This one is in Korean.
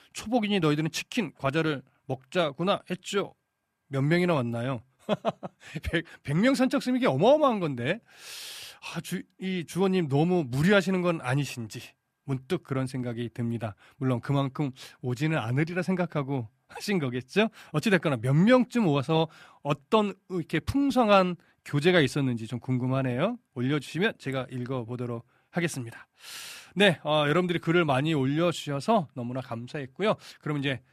초복이니 너희들은 치킨, 과자를 먹자구나 했죠. 몇 명이나 왔나요? 백0명선착순 100, 이게 어마어마한 건데. 아, 주, 이 주원님 너무 무리하시는 건 아니신지 문득 그런 생각이 듭니다. 물론 그만큼 오지는 않으리라 생각하고 하신 거겠죠. 어찌됐거나 몇 명쯤 오아서 어떤 이렇게 풍성한 교재가 있었는지 좀 궁금하네요. 올려주시면 제가 읽어보도록 하겠습니다. 네. 어, 여러분들이 글을 많이 올려주셔서 너무나 감사했고요. 그럼 이제